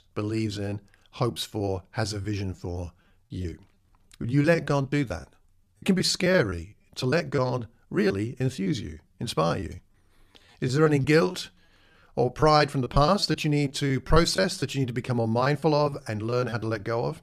believes in, hopes for, has a vision for you. Would you let God do that? It can be scary to let God really enthuse you, inspire you. Is there any guilt or pride from the past that you need to process, that you need to become more mindful of, and learn how to let go of?